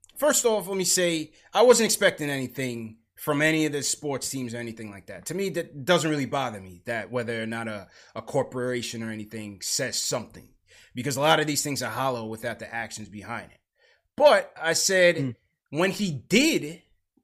First off, let me say I wasn't expecting anything from any of the sports teams or anything like that. To me, that doesn't really bother me that whether or not a, a corporation or anything says something, because a lot of these things are hollow without the actions behind it. But I said mm. when he did